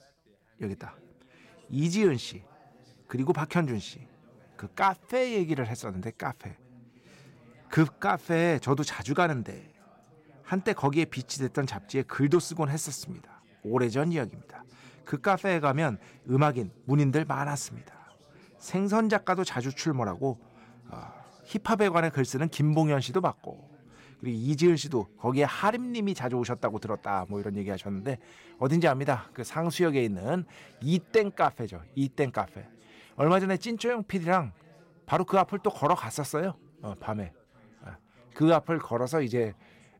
여기 있다. 이지은 씨 그리고 박현준 씨그 카페 얘기를 했었는데 카페 그 카페 에 저도 자주 가는데 한때 거기에 빛이 됐던 잡지에 글도 쓰곤 했었습니다. 오래전 이야기입니다. 그 카페에 가면 음악인 문인들 많았습니다. 생선 작가도 자주 출몰하고 어, 힙합에 관해 글 쓰는 김봉현 씨도 봤고. 그리고 이지은 씨도 거기에 하림님이 자주 오셨다고 들었다. 뭐 이런 얘기하셨는데 어딘지 압니다. 그 상수역에 있는 이땡 카페죠. 이땡 카페 얼마 전에 찐초영 PD랑 바로 그 앞을 또 걸어 갔었어요. 어 밤에 그 앞을 걸어서 이제